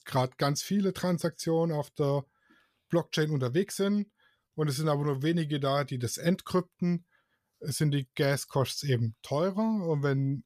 gerade ganz viele Transaktionen auf der Blockchain unterwegs sind und es sind aber nur wenige da, die das entkrypten sind die Gas-Kosts eben teurer und wenn